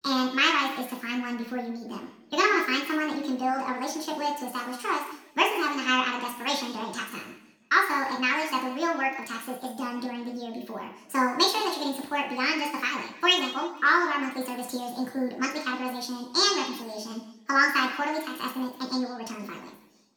And my advice is to find one before you need them. You're gonna wanna find someone that you can build a relationship with to establish trust versus having to hire out of desperation during tax time. Also, acknowledge that the real work of taxes is done during the year before. So, make sure that you're getting support beyond just the filing. For example, all of our monthly service tiers include monthly categorization and reconciliation alongside quarterly tax estimates and annual return filings.